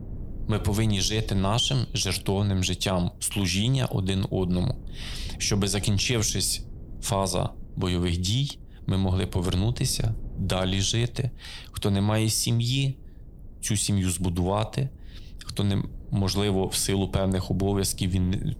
Ми повинні жити нашим жертовним життям, служіння один одному, щоби закінчившись фаза бойових дій. Ми могли повернутися, далі жити. Хто не має сім'ї, цю сім'ю збудувати, хто не, можливо, в силу певних обов'язків він,